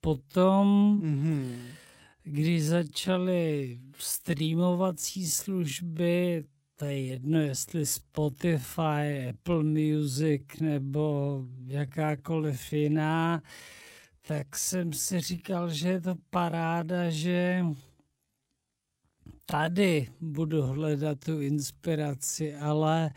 Potom, mm-hmm. když začaly streamovací služby, to je jedno jestli Spotify, Apple Music nebo jakákoliv jiná, tak jsem si říkal, že je to paráda, že... Tady budu hledat tu inspiraci, ale